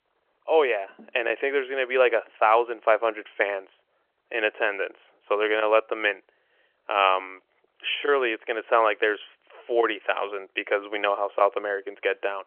Oh yeah. And I think there's gonna be like a thousand five hundred fans in attendance. So they're gonna let them in. Um Surely, it's going to sound like there's 40,000 because we know how South Americans get down.